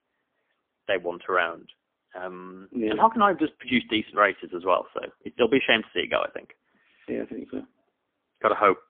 they want around. Um yeah. And Hockenheim does produce decent races as well, so it'll be a shame to see it go. I think. Yeah, I think so. Gotta hope